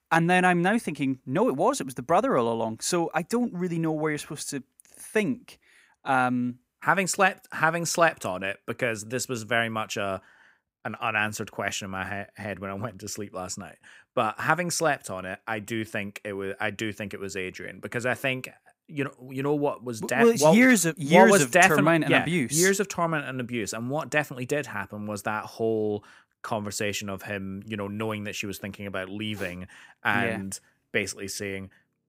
And then I'm now thinking, no, it was it was the brother all along. So I don't really know where you're supposed to think. Um, having slept, having slept on it, because this was very much a. An unanswered question in my he- head when I went to sleep last night. But having slept on it, I do think it was. I do think it was Adrian because I think you know. You know what was years def- well, well, years of torment and yeah, abuse. Years of torment and abuse. And what definitely did happen was that whole conversation of him, you know, knowing that she was thinking about leaving and yeah. basically saying